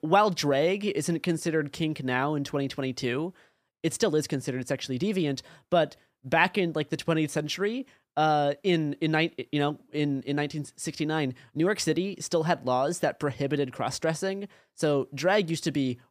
while drag isn't considered kink now in 2022, it still is considered sexually deviant. But back in like the 20th century. Uh, in in you know in, in 1969, New York City still had laws that prohibited cross-dressing. So drag used to be